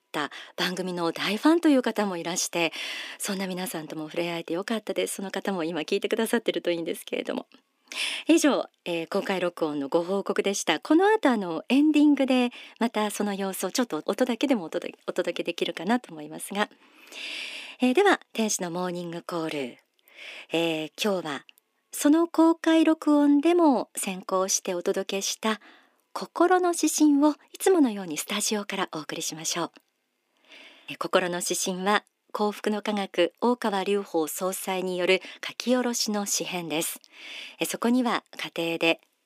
た番組の大ファンという方もいらしてそんな皆さんとも触れ合えてよかったですその方も今聞いてくださってるといいんですけれども。以上、えー、公開録音のご報告でしたこの後あとエンディングでまたその様子をちょっと音だけでもお届け,お届けできるかなと思いますが、えー、では「天使のモーニングコール、えー」今日はその公開録音でも先行してお届けした「心の指針」をいつものようにスタジオからお送りしましょう。えー、心の指針は幸福の科学大川隆法総裁による書き下ろしの詩編ですそこには家庭で